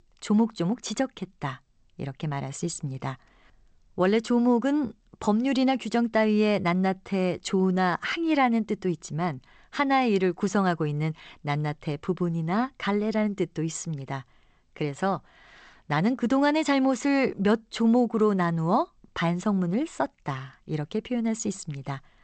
조목조목 지적했다. 이렇게 말할 수 있습니다. 원래 조목은 법률이나 규정 따위에 낱낱해 조우나 항이라는 뜻도 있지만, 하나의 일을 구성하고 있는 낱낱해 부분이나 갈래라는 뜻도 있습니다. 그래서, 나는 그동안의 잘못을 몇 조목으로 나누어 반성문을 썼다. 이렇게 표현할 수 있습니다.